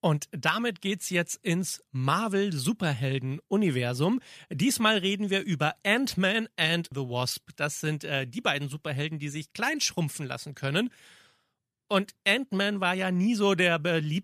Und damit geht's jetzt ins Marvel-Superhelden-Universum. Diesmal reden wir über Ant-Man and the Wasp. Das sind äh, die beiden Superhelden, die sich klein schrumpfen lassen können. Und Ant-Man war ja nie so der